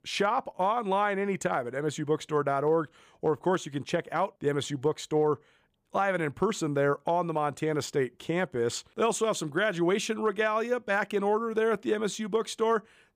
shop online anytime at msubookstore.org or of course you can check out the MSU bookstore live and in person there on the Montana State campus. They also have some graduation regalia back in order there at the MSU bookstore.